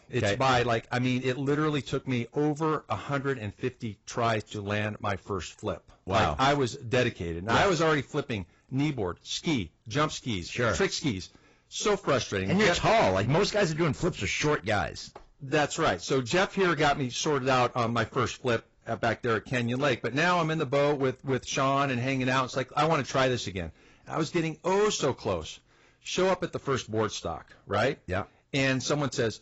It's okay. by like I mean it literally took me over 150 tries to land my first flip. Wow. Like I was dedicated. And yeah. I was already flipping kneeboard, ski, jump skis, sure, trick skis. So frustrating. And you're Je- tall. Like most guys are doing flips are short guys. That's right. So Jeff here got me sorted out on my first flip back there at Canyon Lake, but now I'm in the boat with with Sean and hanging out. It's like I want to try this again. I was getting oh so close show up at the first board stock right yeah and someone says